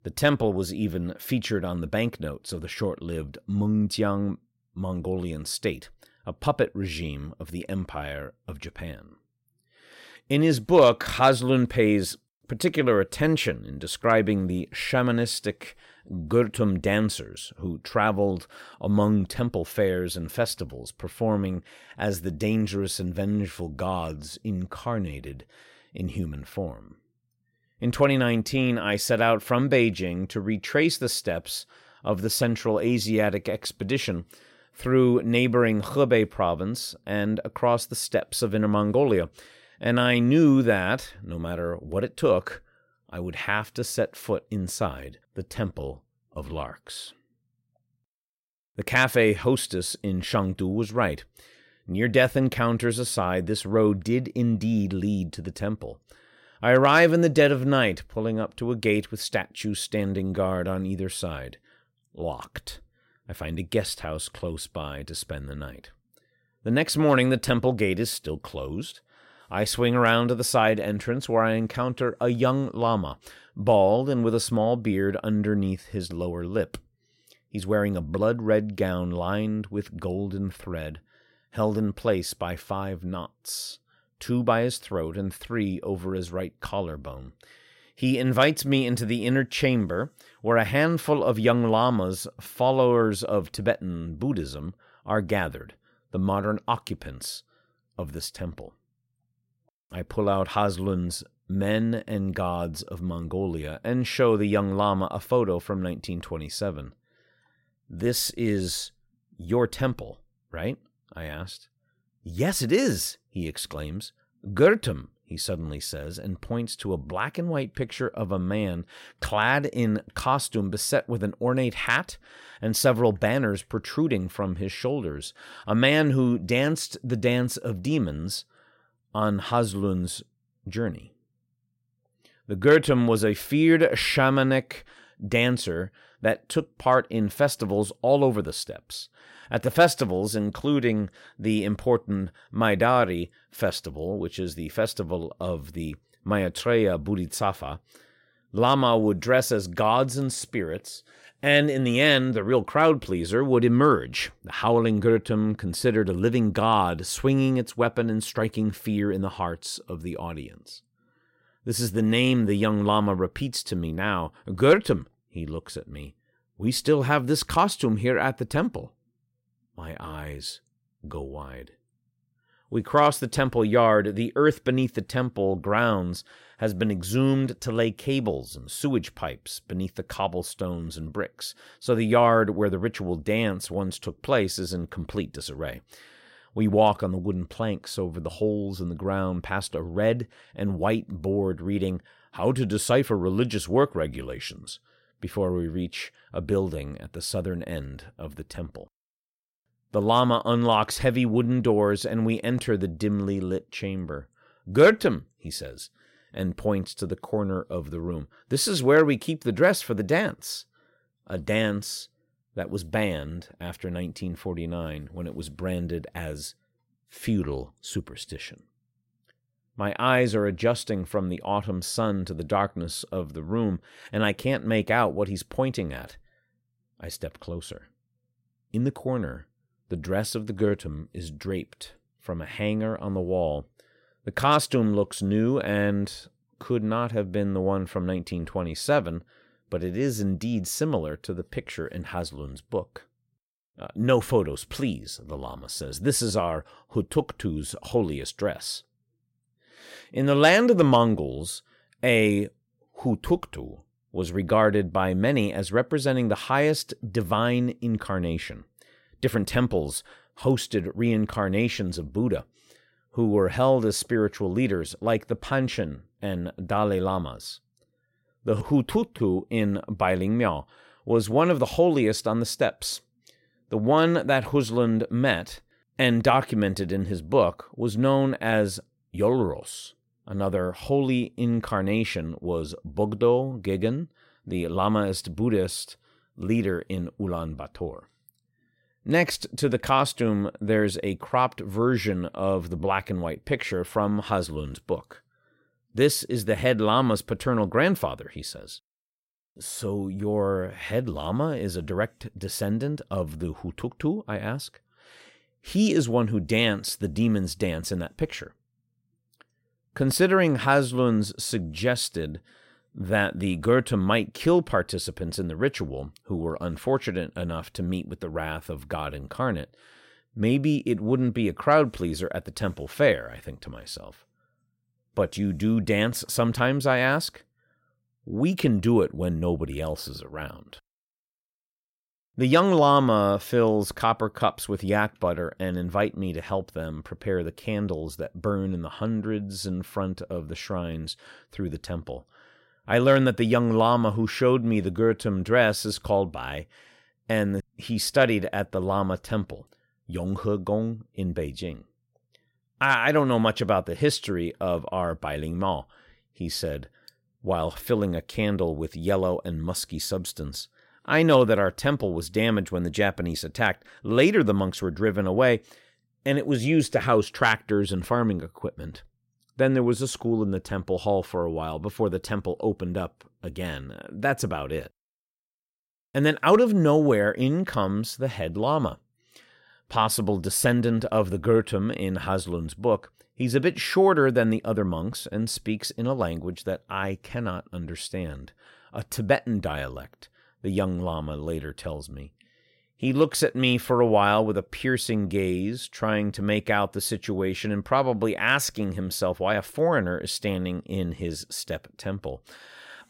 The temple was even featured on the banknotes of the short-lived Mengjiang Mongolian State, a puppet regime of the Empire of Japan. In his book, Haslund pays particular attention in describing the shamanistic Gurtum dancers who traveled among temple fairs and festivals, performing as the dangerous and vengeful gods incarnated in human form. In 2019, I set out from Beijing to retrace the steps of the Central Asiatic Expedition through neighboring Hebei province and across the steppes of Inner Mongolia, and i knew that no matter what it took i would have to set foot inside the temple of larks the cafe hostess in shangdu was right near death encounters aside this road did indeed lead to the temple i arrive in the dead of night pulling up to a gate with statues standing guard on either side locked i find a guesthouse close by to spend the night the next morning the temple gate is still closed I swing around to the side entrance where I encounter a young Lama, bald and with a small beard underneath his lower lip. He's wearing a blood red gown lined with golden thread, held in place by five knots two by his throat and three over his right collarbone. He invites me into the inner chamber where a handful of young Lamas, followers of Tibetan Buddhism, are gathered, the modern occupants of this temple. I pull out Haslund's *Men and Gods of Mongolia* and show the young Lama a photo from 1927. This is your temple, right? I asked. Yes, it is, he exclaims. Gürtem, he suddenly says, and points to a black-and-white picture of a man clad in costume, beset with an ornate hat, and several banners protruding from his shoulders. A man who danced the dance of demons on Haslun's journey. The Girtum was a feared shamanic dancer that took part in festivals all over the steppes. At the festivals, including the important Maidari festival, which is the festival of the Mayatreya Buddhitsapha, Lama would dress as gods and spirits and in the end the real crowd pleaser would emerge the howling gurtum considered a living god swinging its weapon and striking fear in the hearts of the audience this is the name the young lama repeats to me now gurtum he looks at me we still have this costume here at the temple my eyes go wide we cross the temple yard. The earth beneath the temple grounds has been exhumed to lay cables and sewage pipes beneath the cobblestones and bricks, so the yard where the ritual dance once took place is in complete disarray. We walk on the wooden planks over the holes in the ground, past a red and white board reading, How to Decipher Religious Work Regulations, before we reach a building at the southern end of the temple. The lama unlocks heavy wooden doors and we enter the dimly lit chamber. "Gurtum," he says, and points to the corner of the room. "This is where we keep the dress for the dance, a dance that was banned after 1949 when it was branded as feudal superstition." My eyes are adjusting from the autumn sun to the darkness of the room, and I can't make out what he's pointing at. I step closer. In the corner, the dress of the Gurtum is draped from a hanger on the wall the costume looks new and could not have been the one from nineteen twenty seven but it is indeed similar to the picture in haslun's book. Uh, no photos please the lama says this is our hutuktu's holiest dress in the land of the mongols a hutuktu was regarded by many as representing the highest divine incarnation. Different temples hosted reincarnations of Buddha, who were held as spiritual leaders, like the Panchen and Dalai Lamas. The Hututu in Bailing Miao was one of the holiest on the steppes. The one that Huslund met and documented in his book was known as Yolros. Another holy incarnation was Bogdo Gegen, the Lamaist Buddhist leader in Ulaanbaatar. Next to the costume there's a cropped version of the black and white picture from Haslun's book. This is the head lama's paternal grandfather, he says. So your head lama is a direct descendant of the Hutuktu, I ask. He is one who danced the demons dance in that picture. Considering Haslun's suggested that the Goethe might kill participants in the ritual, who were unfortunate enough to meet with the wrath of God incarnate. Maybe it wouldn't be a crowd pleaser at the Temple Fair, I think to myself. But you do dance sometimes, I ask? We can do it when nobody else is around. The young Lama fills copper cups with yak butter and invite me to help them prepare the candles that burn in the hundreds in front of the shrines through the temple. I learned that the young lama who showed me the Gurtum dress is called Bai, and he studied at the Lama Temple, Yonghe Gong, in Beijing. I don't know much about the history of our Bailing Ma, he said, while filling a candle with yellow and musky substance. I know that our temple was damaged when the Japanese attacked. Later, the monks were driven away, and it was used to house tractors and farming equipment then there was a school in the temple hall for a while before the temple opened up again that's about it and then out of nowhere in comes the head lama possible descendant of the gurtum in haslun's book he's a bit shorter than the other monks and speaks in a language that i cannot understand a tibetan dialect the young lama later tells me he looks at me for a while with a piercing gaze, trying to make out the situation and probably asking himself why a foreigner is standing in his step temple.